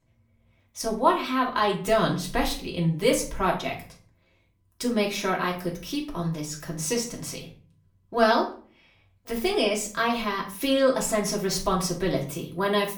So what have I done, especially in this project, to make sure I could keep on this consistency? Well, the thing is, I ha- feel a sense of responsibility. When I've